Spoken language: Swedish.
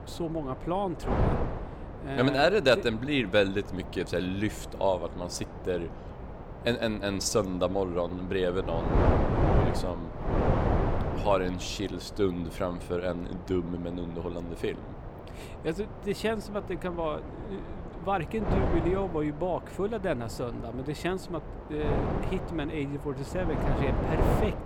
så många plan tror jag eh, Ja men är det, det det att den blir väldigt mycket så här, lyft av att man sitter en, en, en söndag morgon bredvid någon och liksom har en chillstund framför en dum men underhållande film. Alltså, det känns som att det kan vara, varken du eller jag var ju bakfulla denna söndag, men det känns som att eh, Hitman Agent 47 kanske är en